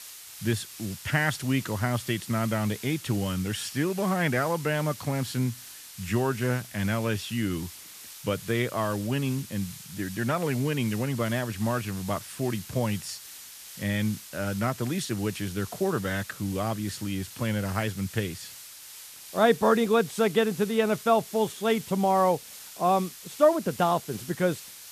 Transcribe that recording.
This past week, Ohio State's not down to eight to one. They're still behind Alabama, Clemson, Georgia, and LSU, but they are winning, and they're, they're not only winning, they're winning by an average margin of about 40 points. And uh, not the least of which is their quarterback who obviously is playing at a Heisman pace. All right, Bernie, let's uh, get into the NFL full slate tomorrow. Um, start with the Dolphins because